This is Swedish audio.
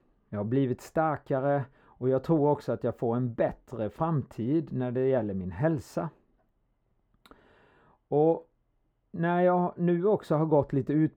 jag har blivit starkare och Jag tror också att jag får en bättre framtid när det gäller min hälsa. Och När jag nu också har gått lite